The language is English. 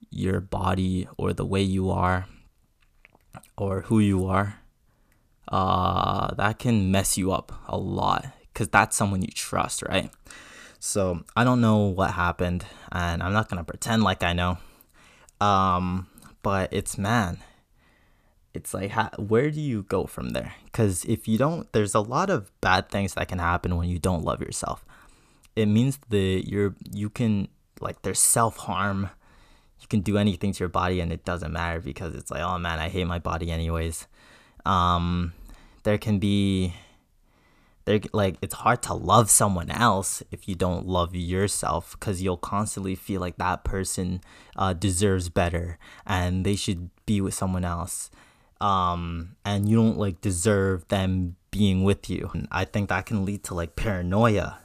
your body, or the way you are, or who you are. Uh that can mess you up a lot cuz that's someone you trust right So I don't know what happened and I'm not going to pretend like I know Um but it's man it's like ha- where do you go from there cuz if you don't there's a lot of bad things that can happen when you don't love yourself It means that you're you can like there's self harm you can do anything to your body and it doesn't matter because it's like oh man I hate my body anyways um, there can be there, like it's hard to love someone else if you don't love yourself because you'll constantly feel like that person uh, deserves better and they should be with someone else. Um, and you don't like deserve them being with you. And I think that can lead to like paranoia